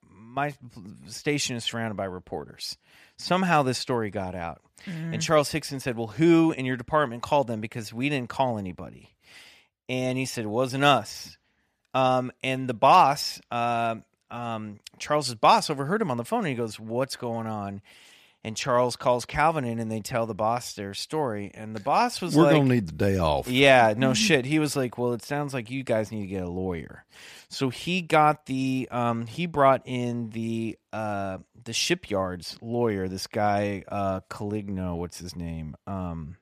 my station is surrounded by reporters. Somehow, this story got out." Mm. And Charles Hickson said, "Well, who in your department called them? Because we didn't call anybody." And he said, "It wasn't us." Um, and the boss, uh, um, Charles's boss, overheard him on the phone, and he goes, "What's going on?" And Charles calls Calvin in, and they tell the boss their story. And the boss was We're like, "We're going to need the day off." Though. Yeah, no shit. He was like, "Well, it sounds like you guys need to get a lawyer." So he got the um, he brought in the uh, the shipyards lawyer. This guy uh, Caligno. what's his name? Um,